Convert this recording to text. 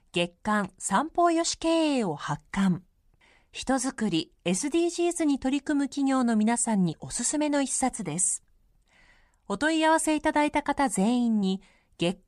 月間三方よし経営を発刊。人づくり、SDGs に取り組む企業の皆さんにおすすめの一冊です。お問い合わせいただいた方全員に、月